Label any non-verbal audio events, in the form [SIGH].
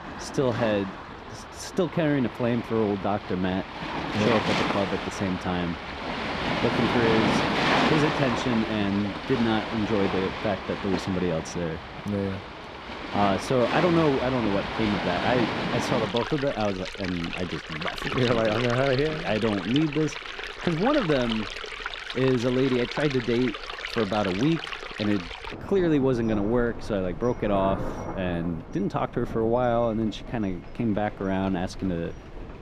still had still carrying a flame for old Doctor Matt show yeah. up at the club at the same time. Looking for his [LAUGHS] His attention and did not enjoy the fact that there was somebody else there. Yeah. yeah. Uh, so I don't know, I don't know what came of that. I I saw the both of them, I was and I just left. Yeah, I was, like I'm out of here. I don't need this. Because one of them is a lady I tried to date for about a week and it clearly wasn't gonna work. So I like broke it off and didn't talk to her for a while, and then she kind of came back around asking to